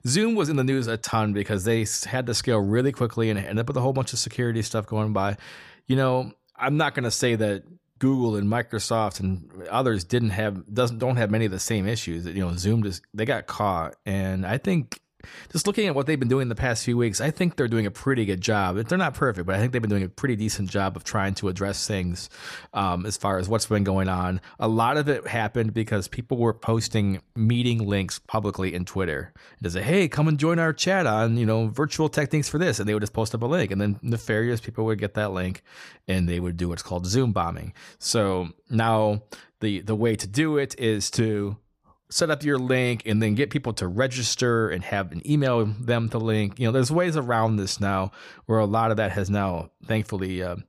Zoom was in the news a ton because they had to scale really quickly and end up with a whole bunch of security stuff going by you know I'm not going to say that google and microsoft and others didn't have doesn't don't have many of the same issues you know zoom just they got caught and i think just looking at what they've been doing in the past few weeks, I think they're doing a pretty good job. they're not perfect, but I think they've been doing a pretty decent job of trying to address things um, as far as what's been going on. A lot of it happened because people were posting meeting links publicly in Twitter to say, hey come and join our chat on you know virtual techniques for this and they would just post up a link and then nefarious people would get that link and they would do what's called zoom bombing. So now the the way to do it is to, Set up your link and then get people to register and have an email them to link. You know, there's ways around this now, where a lot of that has now thankfully uh,